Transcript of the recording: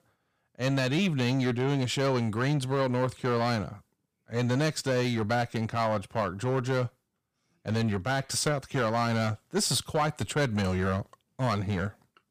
And that evening, you're doing a show in Greensboro, North Carolina. And the next day, you're back in College Park, Georgia, and then you're back to South Carolina. This is quite the treadmill you're on here.